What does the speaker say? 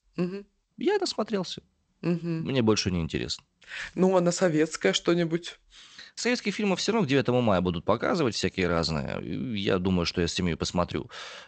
угу. я насмотрелся Угу. Мне больше не интересно. Ну, а на советское что-нибудь. Советские фильмы все равно к 9 мая будут показывать всякие разные. Я думаю, что я с семьей посмотрю: